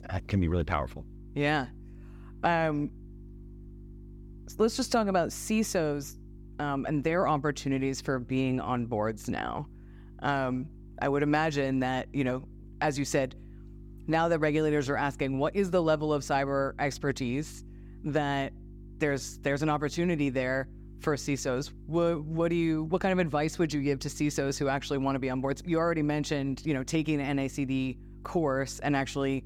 can be really powerful. Yeah. Um, so let's just talk about CISOs um, and their opportunities for being on boards now. Um, I would imagine that, you know, as you said, now that regulators are asking, what is the level of cyber expertise that there's, there's an opportunity there? For CISOs, what, what do you what kind of advice would you give to CISOs who actually want to be on boards? You already mentioned, you know, taking an NACD course and actually